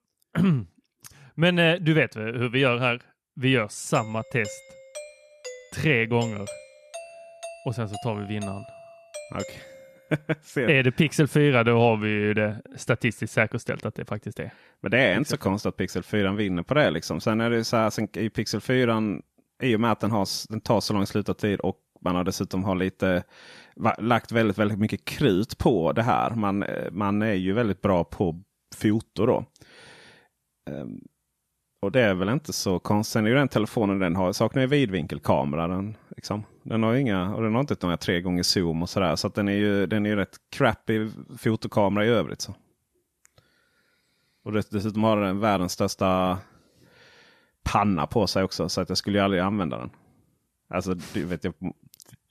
Men du vet hur vi gör här. Vi gör samma test. Tre gånger. Och sen så tar vi vinnaren. Okay. är det Pixel 4 då har vi ju det statistiskt säkerställt att det faktiskt är. Men det är inte ja. så konstigt att Pixel 4 vinner på det. Liksom. Sen är det ju så här, sen är ju Pixel 4, i och med att den, har, den tar så lång tid och man har dessutom har lite, va, lagt väldigt, väldigt mycket krut på det här. Man, man är ju väldigt bra på foto då. Um. Och det är väl inte så konstigt. Sen är ju den telefonen den har. Saknar vidvinkelkamera. Den, liksom. den, har, inga, och den har inte några tre gånger zoom och sådär. så där. Så den är ju rätt crappy fotokamera i övrigt. Så. Och det, dessutom har den världens största panna på sig också. Så att jag skulle ju aldrig använda den. Alltså, du Alltså,